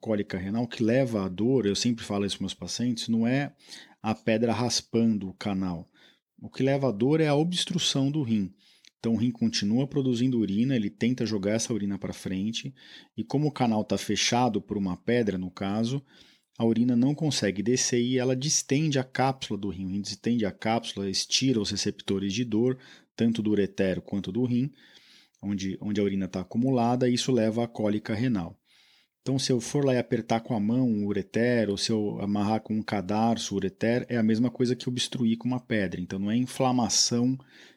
cólica renal, que leva à dor, eu sempre falo isso para os meus pacientes, não é a pedra raspando o canal. O que leva a dor é a obstrução do rim. Então o rim continua produzindo urina, ele tenta jogar essa urina para frente, e como o canal está fechado por uma pedra, no caso, a urina não consegue descer e ela distende a cápsula do rim. O distende a cápsula, estira os receptores de dor, tanto do uretero quanto do rim, onde, onde a urina está acumulada, e isso leva à cólica renal. Então, se eu for lá e apertar com a mão o ureter, ou se eu amarrar com um cadarço o ureter, é a mesma coisa que obstruir com uma pedra. Então, não é a inflamação